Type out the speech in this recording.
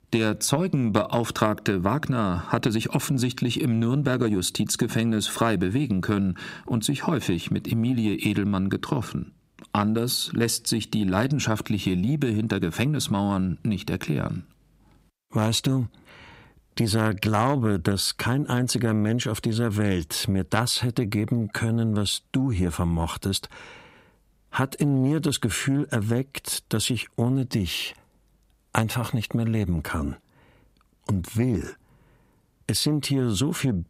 Der Zeugenbeauftragte Wagner hatte sich offensichtlich im Nürnberger Justizgefängnis frei bewegen können und sich häufig mit Emilie Edelmann getroffen. Anders lässt sich die leidenschaftliche Liebe hinter Gefängnismauern nicht erklären. Weißt du, dieser Glaube, dass kein einziger Mensch auf dieser Welt mir das hätte geben können, was du hier vermochtest, hat in mir das Gefühl erweckt, dass ich ohne dich einfach nicht mehr leben kann und will. Es sind hier so viele